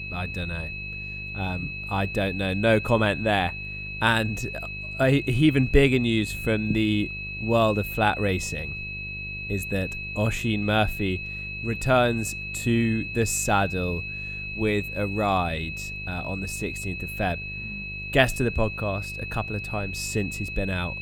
I don't know. Um, I don't know. No comment there, and. Uh, even bigger news from the world of flat racing is that Oshin Murphy returns to the saddle with a ride uh, on the sixteenth of Feb. Mm. Guest of the podcast a couple of times since he's been out.